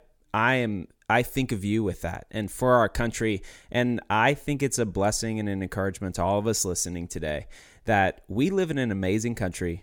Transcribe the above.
i i am I think of you with that and for our country. And I think it's a blessing and an encouragement to all of us listening today that we live in an amazing country